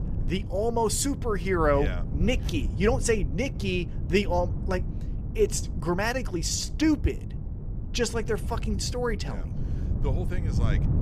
The almost superhero, yeah. Nikki. You don't say Nikki, the um, like, it's grammatically stupid, just like they're fucking storytelling. Yeah. The whole thing is like,